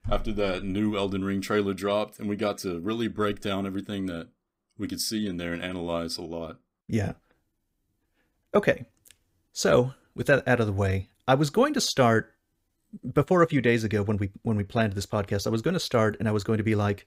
After that new Elden Ring trailer dropped and we got to really break down everything that we could see in there and analyze a lot. Yeah. Okay. So, with that out of the way, I was going to start before a few days ago when we when we planned this podcast, I was gonna start and I was going to be like,